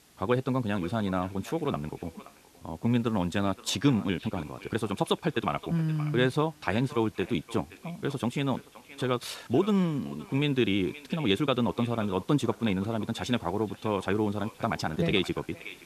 과거에 했던 건 그냥 유산이나 혹은 추억으로 남는 거고 어 국민들은 언제나 지금을 평가하는 것 같아요. 그래서 좀 섭섭할 때도 많았고 음. 그래서 다행스러울 때도 있죠. 어. 그래서 정치인은 제가 모든 국민들이 특히나 뭐 예술가든 어떤 사람이든 어떤 직업군에 있는 사람이든 자신의 과거로부터 자유로운 사람이 그다 많지 않은데 네. 대개의 직업이